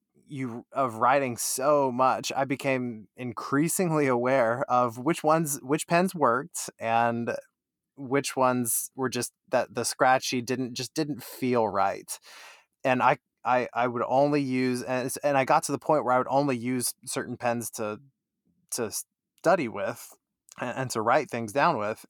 you of writing so much, I became increasingly aware of which ones which pens worked and which ones were just that the scratchy didn't just didn't feel right. And I I I would only use and, and I got to the point where I would only use certain pens to to study with and to write things down with,